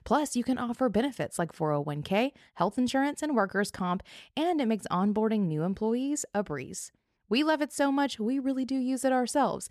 Plus, you can offer benefits like 401k, health insurance, and workers' comp, and it makes onboarding new employees a breeze. We love it so much we really do use it ourselves,